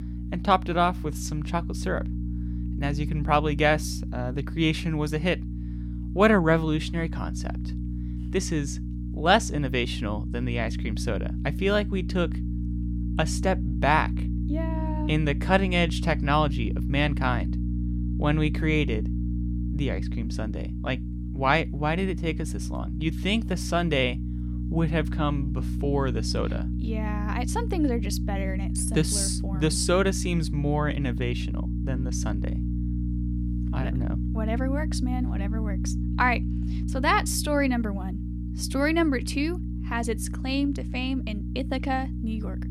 and topped it off with some chocolate syrup. And as you can probably guess, uh, the creation was a hit. What a revolutionary concept! This is less innovational than the ice cream soda. I feel like we took a step back. Yeah. In the cutting edge technology of mankind, when we created the ice cream sundae. Like, why? Why did it take us this long? You'd think the sundae. Would have come before the soda. Yeah, I, some things are just better in its simpler form. The soda seems more innovational than the Sunday. I but don't know. Whatever works, man. Whatever works. All right. So that's story number one. Story number two has its claim to fame in Ithaca, New York.